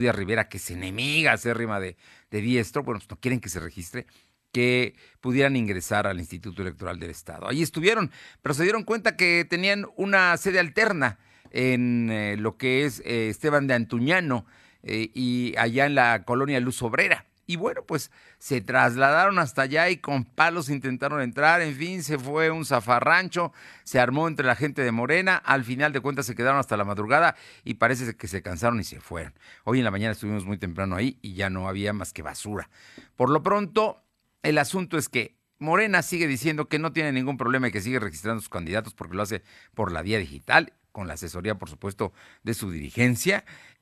Rivera, que es enemiga, se rima de, de diestro, bueno, no quieren que se registre, que pudieran ingresar al Instituto Electoral del Estado. Ahí estuvieron, pero se dieron cuenta que tenían una sede alterna en eh, lo que es eh, Esteban de Antuñano eh, y allá en la Colonia Luz Obrera, y bueno, pues se trasladaron hasta allá y con palos intentaron entrar, en fin, se fue un zafarrancho, se armó entre la gente de Morena, al final de cuentas se quedaron hasta la madrugada y parece que se cansaron y se fueron. Hoy en la mañana estuvimos muy temprano ahí y ya no había más que basura. Por lo pronto, el asunto es que Morena sigue diciendo que no tiene ningún problema y que sigue registrando sus candidatos porque lo hace por la vía digital, con la asesoría, por supuesto, de su dirigencia